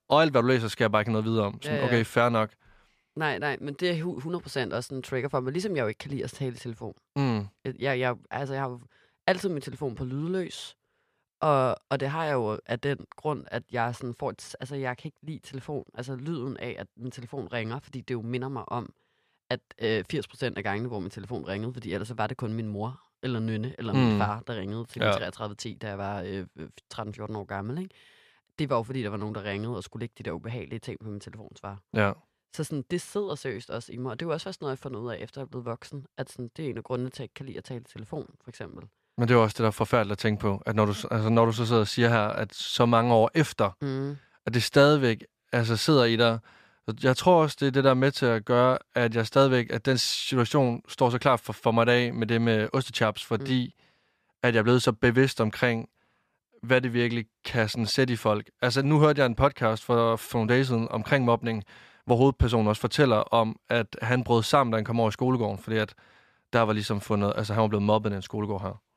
Og alt, hvad du læser, skal jeg bare ikke have noget videre om. Sådan, ja, ja. okay, fair nok. Nej, nej, men det er 100% også en trigger for mig. Ligesom jeg jo ikke kan lide at tale i telefon. Mm. Jeg, jeg, altså, jeg har altid min telefon på lydløs. Og, og, det har jeg jo af den grund, at jeg sådan får et, altså jeg kan ikke lide telefon, altså lyden af, at min telefon ringer, fordi det jo minder mig om, at øh, 80% af gangene, hvor min telefon ringede, fordi ellers var det kun min mor, eller nynne, eller hmm. min far, der ringede til 33 ja. 33.10, da jeg var øh, 13-14 år gammel. Ikke? Det var jo fordi, der var nogen, der ringede, og skulle ikke de der ubehagelige ting på min telefon svar. Ja. Så sådan, det sidder seriøst også i mig, og det er jo også noget, jeg har ud af, efter jeg er blevet voksen, at sådan, det er en af grundene til, at jeg kan lide at tale i telefon, for eksempel. Men det er også det, der er forfærdeligt at tænke på, at når du, altså når du så sidder og siger her, at så mange år efter, mm. at det stadigvæk altså, sidder i dig. Jeg tror også, det er det, der med til at gøre, at jeg stadigvæk, at den situation står så klart for, for, mig i dag med det med ostechaps, fordi mm. at jeg er blevet så bevidst omkring, hvad det virkelig kan sådan, sætte i folk. Altså, nu hørte jeg en podcast for Foundation omkring mobbning, hvor hovedpersonen også fortæller om, at han brød sammen, da han kom over i skolegården, fordi at der var ligesom fundet, altså han var blevet mobbet i en skolegård her.